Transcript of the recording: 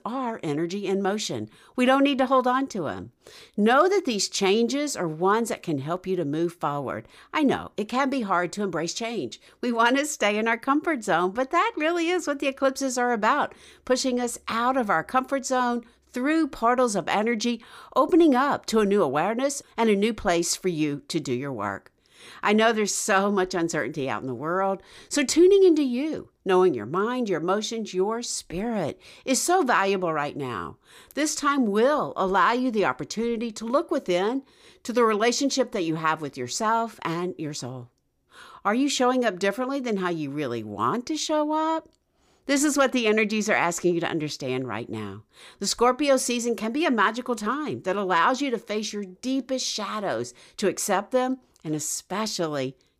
are energy in motion. We don't need to hold on to them. Know that these changes are ones that can help you to move forward. I know it can be hard to embrace change. We want to stay in our comfort zone, but that really is what the eclipses are about, pushing us out of our comfort zone through portals of energy, opening up to a new awareness and a new place for you to do your work. I know there's so much uncertainty out in the world. So tuning into you, knowing your mind, your emotions, your spirit, is so valuable right now. This time will allow you the opportunity to look within to the relationship that you have with yourself and your soul. Are you showing up differently than how you really want to show up? This is what the energies are asking you to understand right now. The Scorpio season can be a magical time that allows you to face your deepest shadows, to accept them and especially